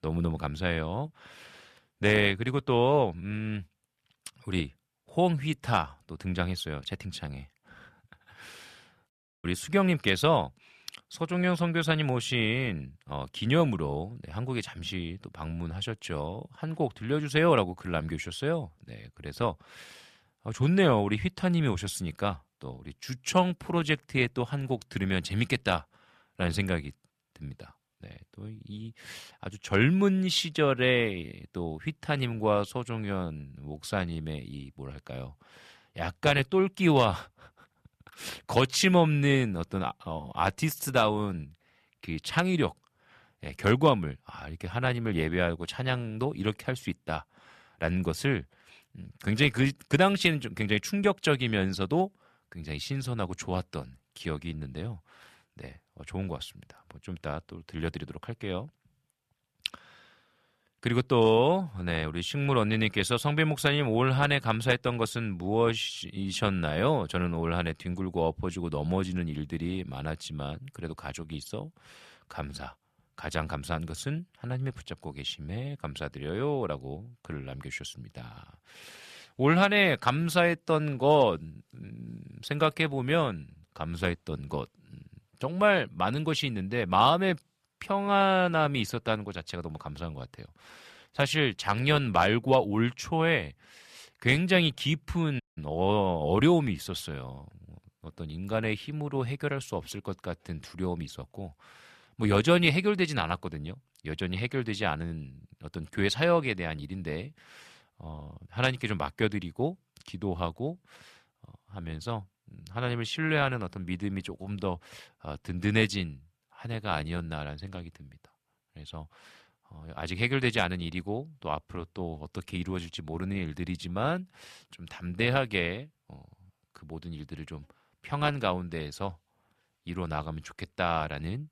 너무너무 감사해요. 네, 그리고 또, 음, 우리 홍휘타 또 등장했어요. 채팅창에. 우리 수경님께서 서종현 선교사님 오신, 기념으로, 한국에 잠시 또 방문하셨죠. 한곡 들려주세요. 라고 글 남겨주셨어요. 네, 그래서, 좋네요. 우리 휘타님이 오셨으니까, 또 우리 주청 프로젝트에 또한곡 들으면 재밌겠다. 라는 생각이 듭니다. 네, 또이 아주 젊은 시절에 또 휘타님과 서종현 목사님의 이, 뭐랄까요. 약간의 똘끼와 거침없는 어떤, 아, 어, 아티스트다운 그 창의력, 예, 결과물. 아, 이렇게 하나님을 예배하고 찬양도 이렇게 할수 있다. 라는 것을 굉장히 그, 그 당시에는 좀 굉장히 충격적이면서도 굉장히 신선하고 좋았던 기억이 있는데요. 네, 좋은 것 같습니다. 뭐좀 이따 또 들려드리도록 할게요. 그리고 또네 우리 식물 언니님께서 성빈 목사님 올한해 감사했던 것은 무엇이셨나요? 저는 올한해 뒹굴고 엎어지고 넘어지는 일들이 많았지만 그래도 가족이 있어 감사 가장 감사한 것은 하나님의 붙잡고 계심에 감사드려요라고 글을 남겨주셨습니다. 올한해 감사했던 것 생각해보면 감사했던 것 정말 많은 것이 있는데 마음의 평안함이 있었다는 것 자체가 너무 감사한 것 같아요 사실 작년 말과 올 초에 굉장히 깊은 어려움이 있었어요 어떤 인간의 힘으로 해결할 수 없을 것 같은 두려움이 있었고 뭐 여전히 해결되진 않았거든요 여전히 해결되지 않은 어떤 교회 사역에 대한 일인데 어 하나님께 좀 맡겨 드리고 기도하고 하면서 하나님을 신뢰하는 어떤 믿음이 조금 더 든든해진 한 해가 아니었나라는 생각이 듭니다. 그래서, 어 아직 해결되지 않은 일이고, 또 앞으로 또 어떻게 이루어질지 모르는 일들이지만, 좀 담대하게 어그 모든 일들을 좀 평안 가운데에서 이루어나가면 좋겠다라는